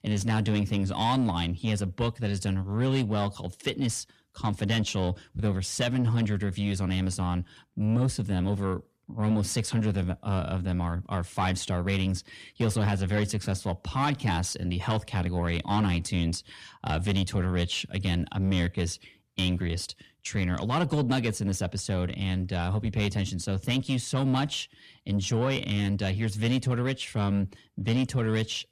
and is now doing things online he has a book that has done really well called fitness confidential with over 700 reviews on amazon most of them over Almost 600 of them, uh, of them are are five-star ratings. He also has a very successful podcast in the health category on iTunes, uh, Vinny Todorich. Again, America's angriest trainer. A lot of gold nuggets in this episode, and I uh, hope you pay attention. So thank you so much. Enjoy, and uh, here's Vinny Todorich from